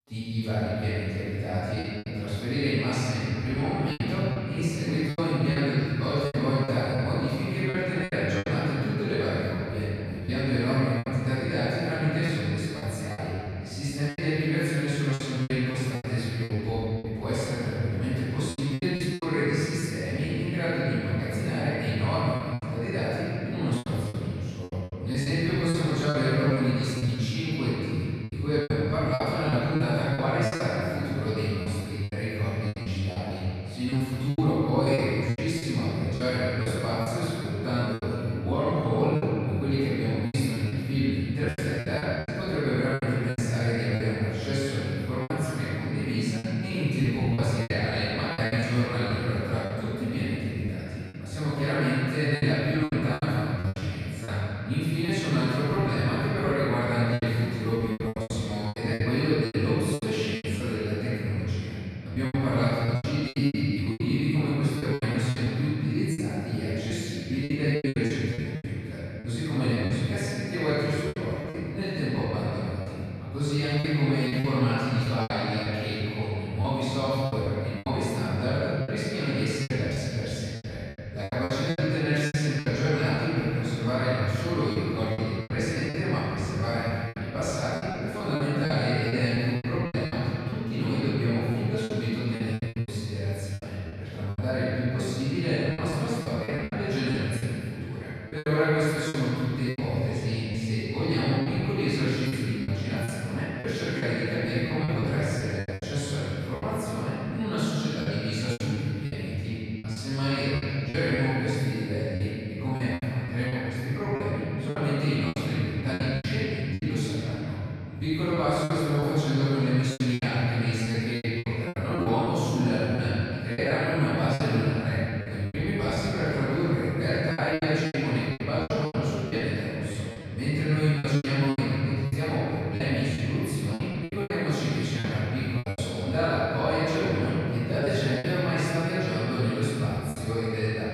i vari pianeti abitati, da trasferire in massa in un primo momento e in seguito inviando di volta in volta le modifiche per tenere aggiornate tutte le varie copie o inviando enormi quantità di dati tramite sonde spaziali. I sistemi di archiviazione sono sempre in costante sviluppo e può essere tranquillamente possibile disporre di sistemi in grado di immagazzinare enormi quantità di dati in uno spazio minuscolo. Un esempio possiamo già averlo con i dischi 5D, di cui abbiamo parlato nella puntata Quale sarà il futuro dei nostri ricordi digitali. Se in un futuro poi riuscissimo a viaggiare nello spazio sfruttando i wormhole, come quelli che abbiamo visto nel film Interstellar, si potrebbe veramente pensare di avere un accesso all'informazione condivisa e in tempo quasi reale, magari giornaliero, tra tutti i pianeti abitati. Ma siamo chiaramente nella più lontana fantascienza. Infine c'è un altro problema che però riguarda anche il futuro più prossimo ed è quello dell'obsolescenza della tecnologia. Abbiamo parlato di CD, di DVD e di come questi ormai non siano più utilizzati e accessibili dai più recenti computer, così come le musicassette o altri supporti nel tempo abbandonati, ma così anche come i formati di file che, con nuovi software e nuovi standard, rischiano di essere persi per sempre. La capacità di tenersi sempre aggiornati per conservare non solo i ricordi del presente ma preservare anche quelli passati è fondamentale ed è anche un problema che tutti noi dobbiamo fin da subito tenere in considerazione per tramandare il più possibile la nostra storia alle generazioni future. Per ora queste sono tutte ipotesi, se vogliamo piccoli esercizi di immaginazione per cercare di capire come potrà essere l'accesso all'informazione in una società divisa su più pianeti. Ma se mai raggiungeremo questi livelli e come affronteremo questi problemi, solamente i nostri lontani discendenti lo sapranno. Un piccolo passo lo stiamo facendo con le missioni Artemis che riporteranno l'uomo sulla Luna e creeranno una base lunare, e con i primi passi per tradurre in realtà i viaggi con equipaggio umano sul pianeta rosso. E mentre noi immaginiamo ed ipotizziamo problemi e soluzioni, ricordiamoci che c'è una piccola sonda, la Voyager 1, che da decenni ormai sta viaggiando nello spazio ed è da